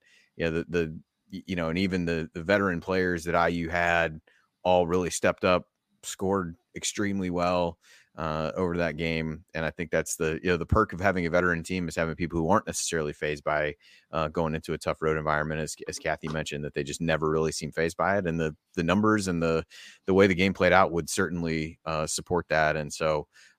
you know the, the you know and even the the veteran players that i you had all really stepped up scored extremely well uh, over that game and i think that's the you know the perk of having a veteran team is having people who aren't necessarily phased by uh, going into a tough road environment as, as kathy mentioned that they just never really seem phased by it and the the numbers and the the way the game played out would certainly uh support that and so uh